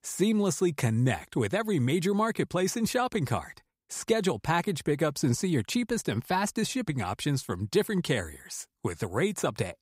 Seamlessly connect with every major marketplace and shopping cart. Schedule package pickups and see your cheapest and fastest shipping options from different carriers with rates up to